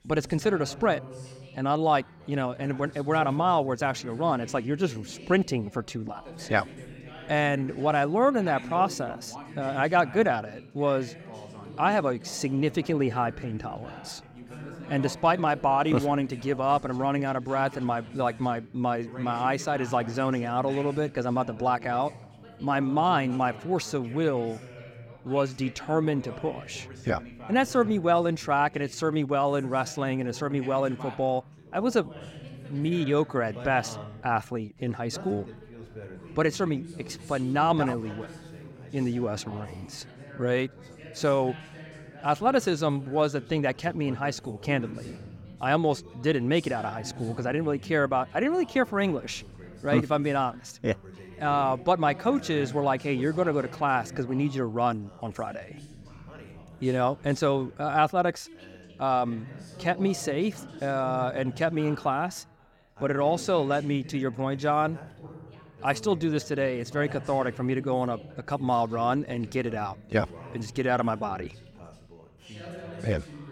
but it's considered a sprint and unlike you know and we're, we're at a mile where it's actually a run it's like you're just sprinting for two laps yeah and what i learned in that process uh, i got good at it was i have a significantly high pain tolerance and despite my body wanting to give up and i'm running out of breath and my like my my my eyesight is like zoning out a little bit cuz i'm about to black out my mind my force of will was determined to push yeah and that served me well in track and it served me well in wrestling and it served me well in football i was a mediocre at best athlete in high school but it served me phenomenally yeah. well in the us marines right so athleticism was a thing that kept me in high school candidly i almost didn't make it out of high school because i didn't really care about i didn't really care for english right mm-hmm. if i'm being honest yeah. uh, but my coaches were like hey you're going to go to class because we need you to run on friday you know and so uh, athletics um, kept me safe uh, and kept me in class but it also led me to your point john i still do this today it's very cathartic for me to go on a, a couple mile run and get it out yeah and just get it out of my body